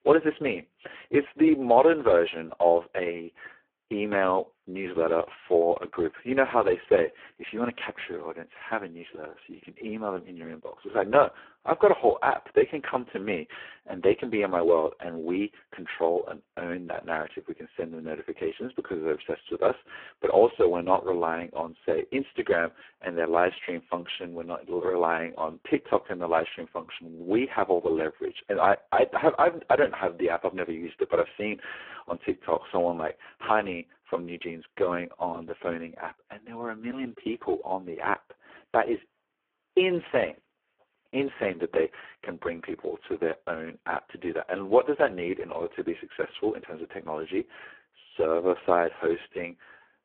What does this mean? It's the modern version of a email newsletter for a group you know how they say if you want to capture your audience have a newsletter so you can email them in your inbox it's like no i've got a whole app they can come to me and they can be in my world and we control and own that narrative we can send them notifications because they're obsessed with us but also we're not relying on say instagram and their live stream function we're not relying on tiktok and the live stream function we have all the leverage and i i have I've, i don't have the app i've never used it but i've seen on tiktok someone like honey from New Jeans going on the phoning app, and there were a million people on the app. That is insane. Insane that they can bring people to their own app to do that. And what does that need in order to be successful in terms of technology? Server side hosting.